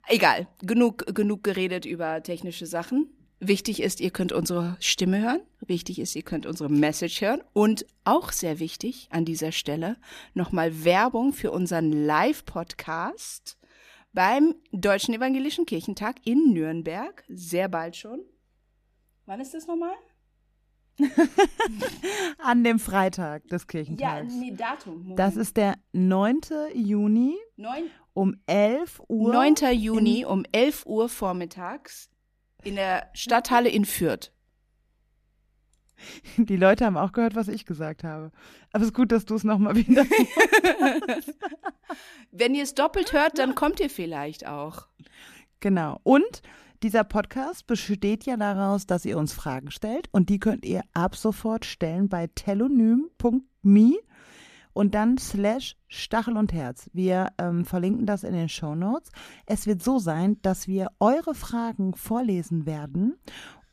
Egal, genug, genug geredet über technische Sachen. Wichtig ist, ihr könnt unsere Stimme hören, wichtig ist, ihr könnt unsere Message hören und auch sehr wichtig an dieser Stelle nochmal Werbung für unseren Live-Podcast beim Deutschen Evangelischen Kirchentag in Nürnberg. Sehr bald schon. Wann ist das nochmal? an dem Freitag des Kirchentags. Ja, nee, Datum, das ist der 9. Juni Neun- um 11 Uhr. 9. Juni um 11 Uhr vormittags. In der Stadthalle in Fürth. Die Leute haben auch gehört, was ich gesagt habe. Aber es ist gut, dass du es nochmal wiederhörst. Wenn ihr es doppelt hört, dann kommt ihr vielleicht auch. Genau. Und dieser Podcast besteht ja daraus, dass ihr uns Fragen stellt und die könnt ihr ab sofort stellen bei telonym.me und dann slash stachel und herz wir ähm, verlinken das in den show notes es wird so sein dass wir eure fragen vorlesen werden